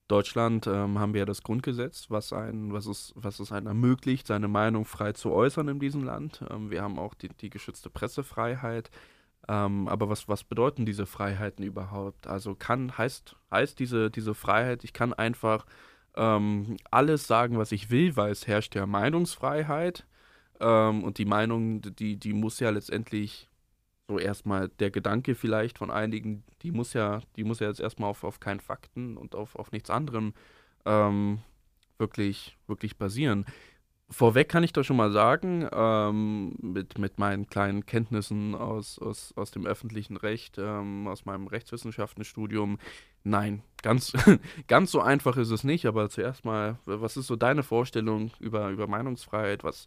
Deutschland ähm, haben wir ja das Grundgesetz, was, einen, was es, was es einem ermöglicht, seine Meinung frei zu äußern in diesem Land. Ähm, wir haben auch die, die geschützte Pressefreiheit. Ähm, aber was, was bedeuten diese Freiheiten überhaupt? Also kann, heißt, heißt diese, diese Freiheit, ich kann einfach ähm, alles sagen, was ich will, weil es herrscht ja Meinungsfreiheit. Ähm, und die Meinung, die, die muss ja letztendlich. So, erstmal der Gedanke vielleicht von einigen, die muss ja, die muss ja jetzt erstmal auf, auf keinen Fakten und auf, auf nichts anderem ähm, wirklich, wirklich basieren. Vorweg kann ich doch schon mal sagen: ähm, mit, mit meinen kleinen Kenntnissen aus, aus, aus dem öffentlichen Recht, ähm, aus meinem Rechtswissenschaftenstudium. Nein, ganz, ganz so einfach ist es nicht, aber zuerst mal, was ist so deine Vorstellung über, über Meinungsfreiheit? Was,